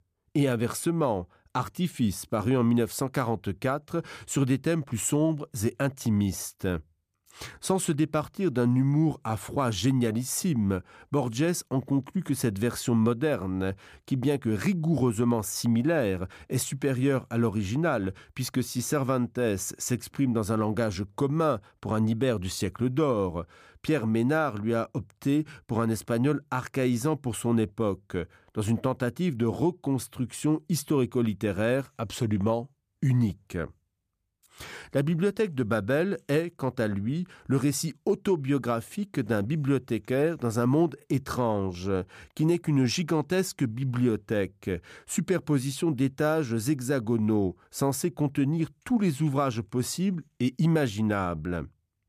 et inversement, Artifice parut en 1944 sur des thèmes plus sombres et intimistes. Sans se départir d'un humour à froid génialissime, Borges en conclut que cette version moderne, qui bien que rigoureusement similaire, est supérieure à l'original, puisque si Cervantes s'exprime dans un langage commun pour un ibère du siècle d'or, Pierre Ménard lui a opté pour un espagnol archaïsant pour son époque, dans une tentative de reconstruction historico littéraire absolument unique. La bibliothèque de Babel est, quant à lui, le récit autobiographique d'un bibliothécaire dans un monde étrange, qui n'est qu'une gigantesque bibliothèque, superposition d'étages hexagonaux, censés contenir tous les ouvrages possibles et imaginables.